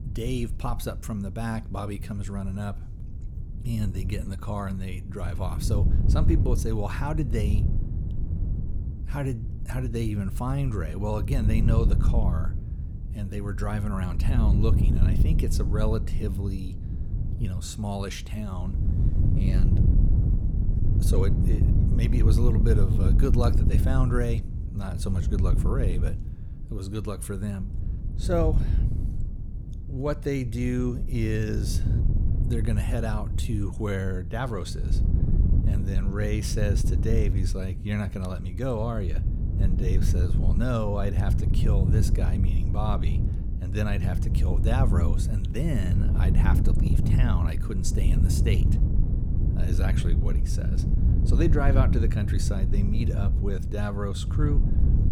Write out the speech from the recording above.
Dave pops up from the back, Bobby comes running up, and they get in the car and they drive off. So, some people would say, "Well, how did they how did how did they even find Ray?" Well, again, they know the car and they were driving around town looking, and I think it's a relatively, you know, smallish town and so it, it maybe it was a little bit of uh, good luck that they found ray not so much good luck for ray but it was good luck for them so what they do is they're going to head out to where davros is and then ray says to dave he's like you're not going to let me go are you and dave says well no i'd have to kill this guy meaning bobby and then i'd have to kill davros and then i'd have to leave town i couldn't stay in the state uh, is actually what he says. So they drive out to the countryside, they meet up with Davros' crew,